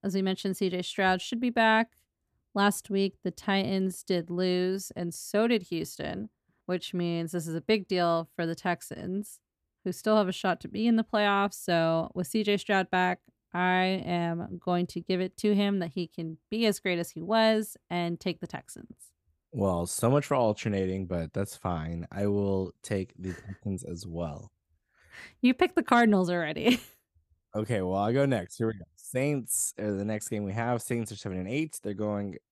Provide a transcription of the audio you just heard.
As we mentioned, CJ Stroud should be back. Last week, the Titans did lose, and so did Houston, which means this is a big deal for the Texans, who still have a shot to be in the playoffs. So, with CJ Stroud back, I am going to give it to him that he can be as great as he was and take the Texans. Well, so much for alternating, but that's fine. I will take the Texans as well. You picked the Cardinals already. Okay, well, I'll go next. Here we go. Saints are the next game we have. Saints are seven and eight. They're going